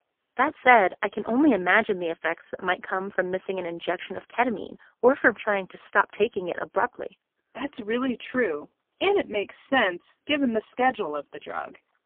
That said, I can only imagine the effects that might come from missing an injection of ketamine or from trying to stop taking it abruptly. That's really true. And it makes sense given the schedule of the drug.